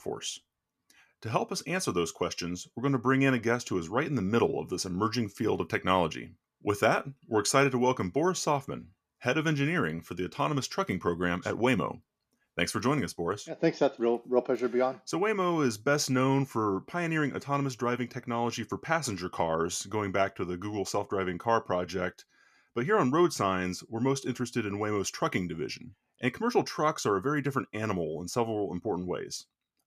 To help us answer those questions, we're going to bring in a guest who is right in the middle of this emerging field of technology. With that, we're excited to welcome Boris Sofman, head of engineering for the autonomous trucking program at Waymo. Thanks for joining us, Boris. Yeah, thanks, that's real real pleasure to be on. So Waymo is best known for pioneering autonomous driving technology for passenger cars, going back to the Google self-driving car project. But here on road signs, we're most interested in Waymo's trucking division. And commercial trucks are a very different animal in several important ways.